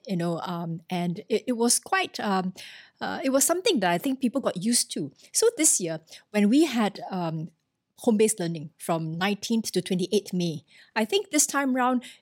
you know um, and it, it was quite um, uh, it was something that i think people got used to so this year when we had um, home-based learning from 19th to 28th may i think this time around